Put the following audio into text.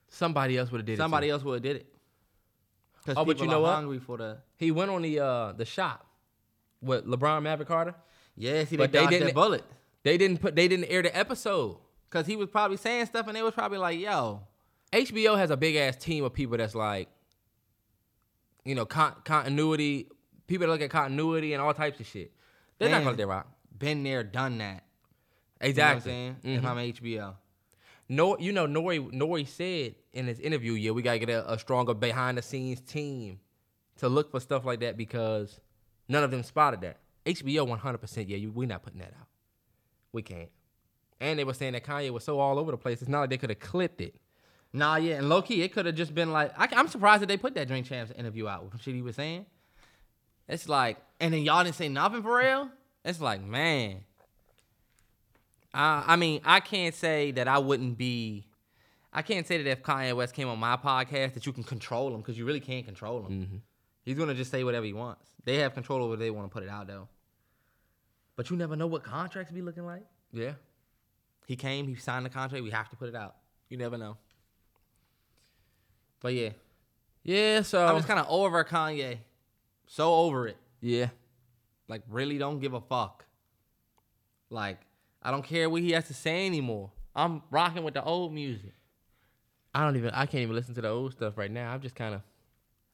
Somebody else would have did it. Somebody so. else would have did it. Oh, but you know what? For the- he went on the uh the shop with LeBron Maverick, Carter. Yes, he but did they dodged didn't, that bullet. They didn't put they didn't air the episode. Cause he was probably saying stuff, and they was probably like, "Yo, HBO has a big ass team of people that's like, you know, con- continuity people that look at continuity and all types of shit. They're Man, not gonna do that. Been there, done that. Exactly. You know what I'm saying, mm-hmm. if I'm HBO, no, you know, Nori Nori said in his interview, yeah, we gotta get a, a stronger behind the scenes team to look for stuff like that because none of them spotted that. HBO 100%. Yeah, we're not putting that out. We can't." And they were saying that Kanye was so all over the place. It's not like they could have clipped it. Nah, yeah, and low key, it could have just been like I'm surprised that they put that Drink Champs interview out. What he was saying, it's like, and then y'all didn't say nothing for real. It's like, man. I I mean, I can't say that I wouldn't be. I can't say that if Kanye West came on my podcast that you can control him because you really can't control him. Mm-hmm. He's gonna just say whatever he wants. They have control over they want to put it out though. But you never know what contracts be looking like. Yeah he came he signed the contract we have to put it out you never know but yeah yeah so i was kind of over kanye so over it yeah like really don't give a fuck like i don't care what he has to say anymore i'm rocking with the old music i don't even i can't even listen to the old stuff right now i'm just kind of